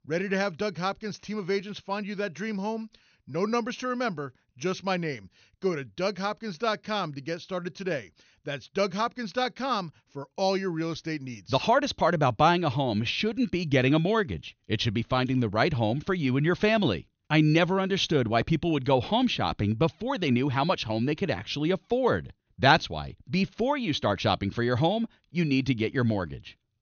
Ready to have Doug Hopkins' team of agents find you that dream home? No numbers to remember. Just my name. Go to DougHopkins.com to get started today. That's DougHopkins.com for all your real estate needs. The hardest part about buying a home shouldn't be getting a mortgage. It should be finding the right home for you and your family. I never understood why people would go home shopping before they knew how much home they could actually afford. That's why, before you start shopping for your home, you need to get your mortgage.